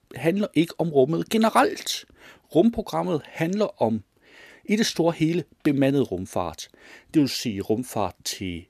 handler ikke om rummet generelt. Rumprogrammet handler om i det store hele bemandet rumfart. Det vil sige rumfart til